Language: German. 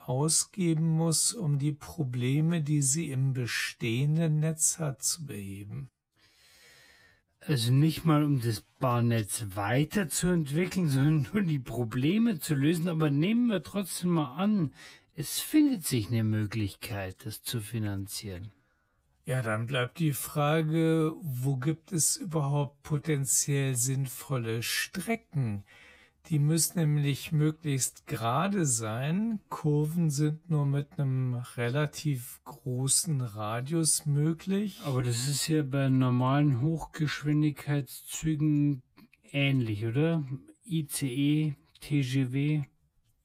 ausgeben muss, um die Probleme, die sie im bestehenden Netz hat, zu beheben. Also nicht mal, um das Bahnnetz weiterzuentwickeln, sondern nur die Probleme zu lösen. Aber nehmen wir trotzdem mal an, es findet sich eine Möglichkeit, das zu finanzieren. Ja, dann bleibt die Frage, wo gibt es überhaupt potenziell sinnvolle Strecken? Die müssen nämlich möglichst gerade sein. Kurven sind nur mit einem relativ großen Radius möglich. Aber das ist ja bei normalen Hochgeschwindigkeitszügen ähnlich, oder? ICE, TGW?